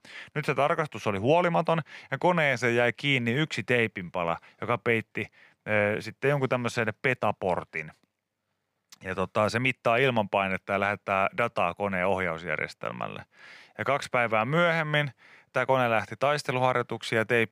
Nyt se tarkastus oli huolimaton ja koneeseen jäi kiinni yksi teipinpala, joka peitti eh, sitten jonkun tämmöisen petaportin. Ja tota, se mittaa ilmanpainetta ja lähettää dataa koneen ohjausjärjestelmälle. Ja kaksi päivää myöhemmin tämä kone lähti taisteluharjoituksiin ja